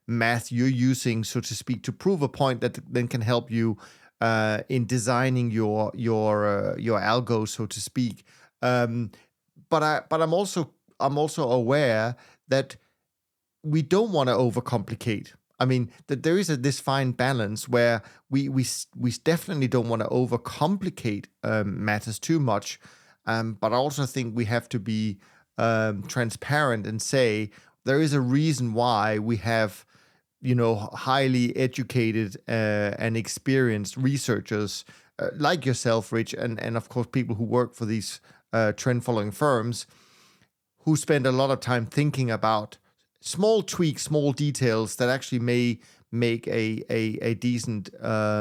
math you're using, so to speak, to prove a point that then can help you uh, in designing your your uh, your algo, so to speak. Um, but I but I'm also I'm also aware that we don't want to overcomplicate. I mean that there is this fine balance where we we, we definitely don't want to overcomplicate um, matters too much, um, but I also think we have to be um, transparent and say there is a reason why we have you know highly educated uh, and experienced researchers uh, like yourself, Rich, and and of course people who work for these uh, trend following firms who spend a lot of time thinking about. Small tweaks, small details that actually may make a a, a decent